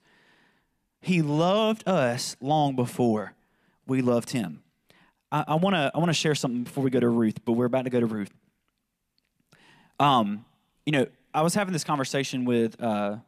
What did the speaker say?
He loved us long before we loved Him. I want to I want to share something before we go to Ruth, but we're about to go to Ruth. Um, you know, I was having this conversation with uh,